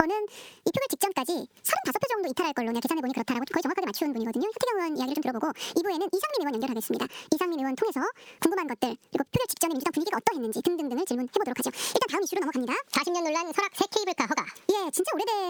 이 표결 직전까지. 35표 정도 이탈할 걸로 내가 계산해보니 그렇다라고 좀 거의 정확하게 맞춘 분이거든요. 하태경 의원 이야기를 좀 들어보고, 2부에는 이상민 의원 연결하겠습니다. 이상민 의원 통해서 궁금한 것들, 그리고 표결 직전에 민주당 분위기가 어떠했는지 등등등을 질문해보도록 하죠. 일단 다음 이슈로 넘어갑니다. 40년 논란 설악 새 케이블카 허가. 예 진짜